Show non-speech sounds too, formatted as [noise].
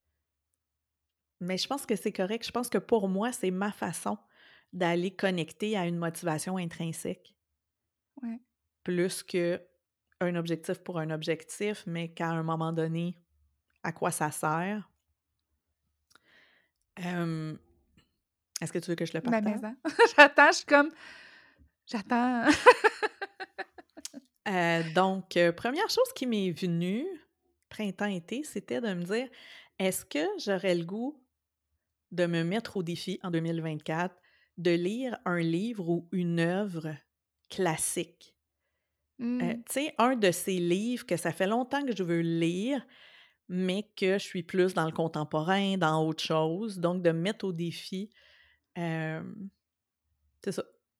Mais je pense que c'est correct. Je pense que pour moi, c'est ma façon d'aller connecter à une motivation intrinsèque. Ouais. Plus que un objectif pour un objectif, mais qu'à un moment donné, à quoi ça sert. Euh, est-ce que tu veux que je le partage? Ben, [laughs] j'attends je [suis] comme j'attends. [laughs] Euh, donc, euh, première chose qui m'est venue, printemps, été, c'était de me dire, est-ce que j'aurais le goût de me mettre au défi en 2024 de lire un livre ou une œuvre classique? Mm-hmm. Euh, tu sais, un de ces livres que ça fait longtemps que je veux lire, mais que je suis plus dans le contemporain, dans autre chose. Donc, de mettre au défi, euh, c'est ça,